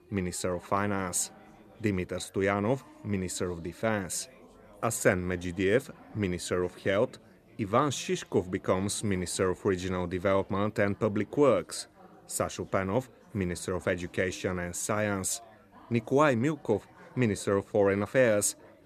Minister of Finance, Dimitar Stoyanov, Minister of Defence, Asen Medjidiev, Minister of Health, Ivan Shishkov becomes Minister of Regional Development and Public Works. Sasha Panov, Minister of Education and Science. Nikolai Milkov, Minister of Foreign Affairs.